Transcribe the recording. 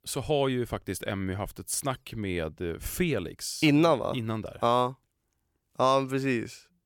Så har ju faktiskt Emmy haft ett snack med Felix. Innan va? Innan där. Ja. Ja, precis.